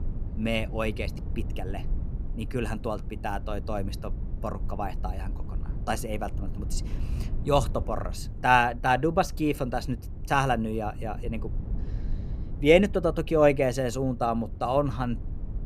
mene oikeasti pitkälle niin kyllähän tuolta pitää toi toimisto porukka vaihtaa ihan kokonaan. Tai se ei välttämättä, mutta siis johtoporras. Tämä, tää, tää Dubas Keef on tässä nyt sählännyt ja, ja, ja niin kuin... vienyt toki oikeaan suuntaan, mutta onhan